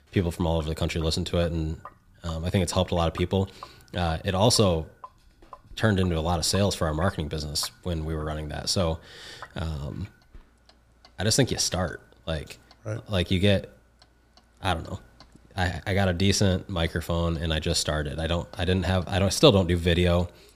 people from all over the country listen to it. And um, I think it's helped a lot of people. Uh, it also turned into a lot of sales for our marketing business when we were running that. So, um, I just think you start like, right. like you get, I don't know. I got a decent microphone and I just started, I don't, I didn't have, I don't I still don't do video.